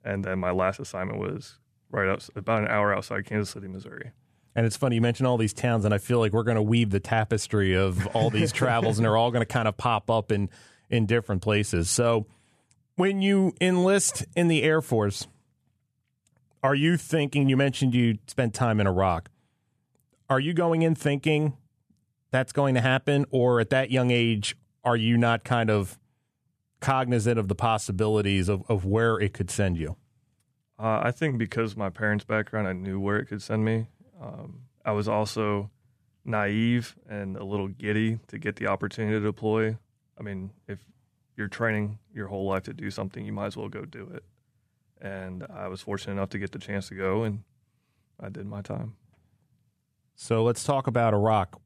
and then my last assignment was right up about an hour outside kansas city missouri and it's funny, you mentioned all these towns, and I feel like we're going to weave the tapestry of all these travels, and they're all going to kind of pop up in, in different places. So, when you enlist in the Air Force, are you thinking, you mentioned you spent time in Iraq, are you going in thinking that's going to happen? Or at that young age, are you not kind of cognizant of the possibilities of, of where it could send you? Uh, I think because of my parents' background, I knew where it could send me. Um, I was also naive and a little giddy to get the opportunity to deploy. I mean, if you are training your whole life to do something, you might as well go do it. And I was fortunate enough to get the chance to go, and I did my time. So, let's talk about Iraq.